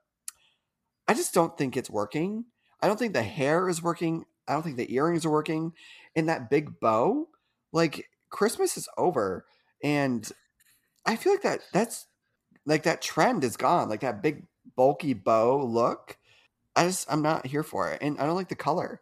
i just don't think it's working i don't think the hair is working i don't think the earrings are working and that big bow like christmas is over and I feel like that that's like that trend is gone, like that big bulky bow look. I just I'm not here for it and I don't like the color.